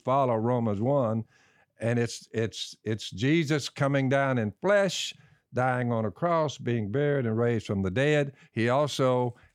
follow Romans 1 and it's it's it's Jesus coming down in flesh, dying on a cross being buried and raised from the dead he also